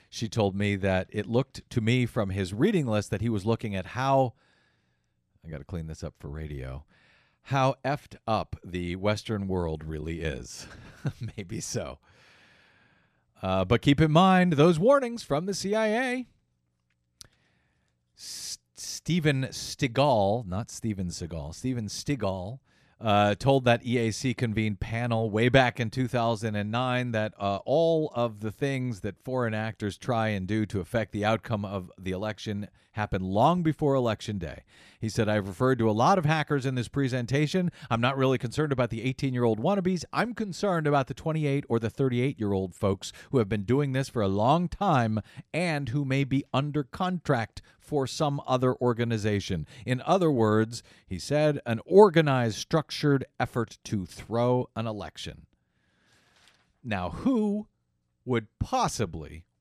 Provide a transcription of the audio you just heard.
She told me that it looked to me from his reading list that he was looking at how, I got to clean this up for radio, how effed up the Western world really is. Maybe so. Uh, but keep in mind those warnings from the CIA. Stephen Stigall, not Stephen Seagal, Stephen Stigall uh, told that EAC convened panel way back in 2009 that uh, all of the things that foreign actors try and do to affect the outcome of the election. Happened long before election day. He said, I've referred to a lot of hackers in this presentation. I'm not really concerned about the 18 year old wannabes. I'm concerned about the 28 or the 38 year old folks who have been doing this for a long time and who may be under contract for some other organization. In other words, he said, an organized, structured effort to throw an election. Now, who would possibly